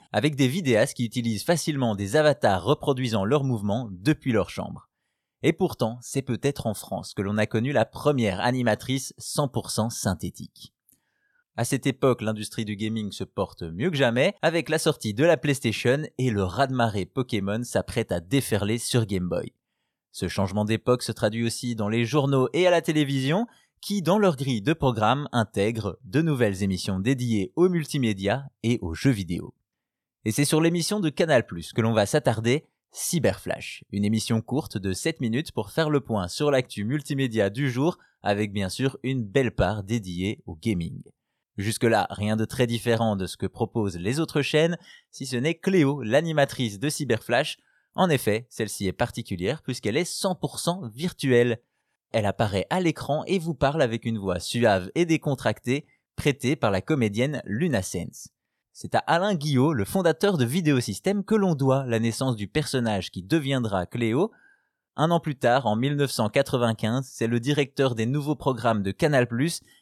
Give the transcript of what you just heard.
avec des vidéastes qui utilisent facilement des avatars reproduisant leurs mouvements depuis leur chambre. Et pourtant, c'est peut-être en France que l'on a connu la première animatrice 100% synthétique. À cette époque l'industrie du gaming se porte mieux que jamais avec la sortie de la PlayStation et le raz de marée Pokémon s'apprête à déferler sur Game Boy. Ce changement d'époque se traduit aussi dans les journaux et à la télévision, qui dans leur grille de programmes intègrent de nouvelles émissions dédiées aux multimédia et aux jeux vidéo. Et c'est sur l'émission de Canal, que l'on va s'attarder, Cyberflash, une émission courte de 7 minutes pour faire le point sur l'actu multimédia du jour, avec bien sûr une belle part dédiée au gaming. Jusque-là, rien de très différent de ce que proposent les autres chaînes, si ce n'est Cléo, l'animatrice de Cyberflash. En effet, celle-ci est particulière puisqu'elle est 100% virtuelle. Elle apparaît à l'écran et vous parle avec une voix suave et décontractée, prêtée par la comédienne Luna Sens. C'est à Alain guillot le fondateur de Videosystème, que l'on doit la naissance du personnage qui deviendra Cléo. Un an plus tard, en 1995, c'est le directeur des nouveaux programmes de Canal ⁇